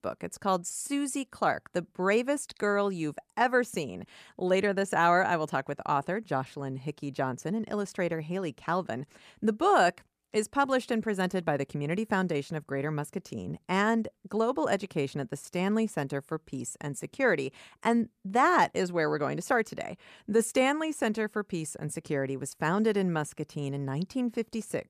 book. It's called Susie Clark, The Bravest Girl You've Ever Seen. Later this hour, I will talk with author Jocelyn Hickey Johnson and illustrator Haley Calvin. The book. Is published and presented by the Community Foundation of Greater Muscatine and Global Education at the Stanley Center for Peace and Security. And that is where we're going to start today. The Stanley Center for Peace and Security was founded in Muscatine in